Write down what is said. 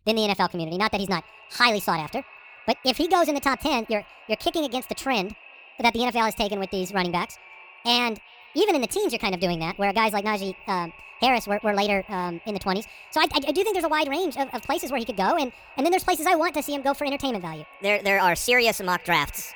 than the NFL community. Not that he's not highly sought after, but if he goes in the top ten, you're you're kicking against the trend that the NFL has taken with these running backs, and even in the teens, you're kind of doing that where guys like Najee. Um, Harris were were later um, in the twenties, so I I do think there's a wide range of, of places where he could go, and and then there's places I want to see him go for entertainment value. There there are serious mock drafts